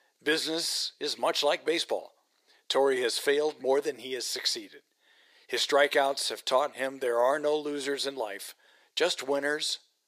business is much like baseball tori has failed more than he has succeeded his strikeouts have taught him there are no losers in life just winners